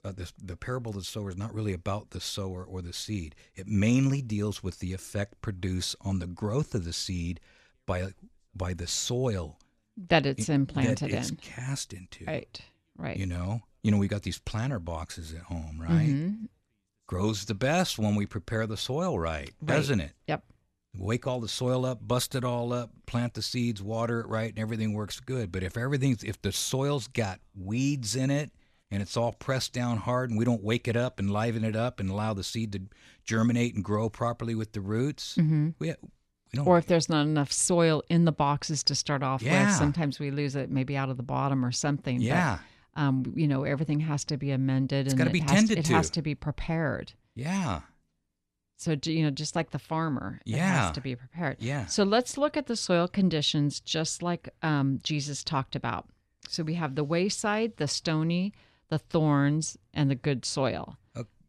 uh, this, the parable of the sower is not really about the sower or the seed it mainly deals with the effect produced on the growth of the seed by by the soil that it's it, implanted that it's in cast into right right you know you know we got these planter boxes at home right mm-hmm. grows the best when we prepare the soil right, right. doesn't it yep Wake all the soil up, bust it all up, plant the seeds, water it right, and everything works good. But if everything's, if the soil's got weeds in it, and it's all pressed down hard, and we don't wake it up and liven it up, and allow the seed to germinate and grow properly with the roots, mm-hmm. we, we don't. Or if get, there's not enough soil in the boxes to start off yeah. with, sometimes we lose it maybe out of the bottom or something. Yeah. But, um, you know, everything has to be amended. It's to it be tended has to, It to. has to be prepared. Yeah. So, you know, just like the farmer, it yeah, has to be prepared. Yeah. So, let's look at the soil conditions just like um, Jesus talked about. So, we have the wayside, the stony, the thorns, and the good soil. Okay.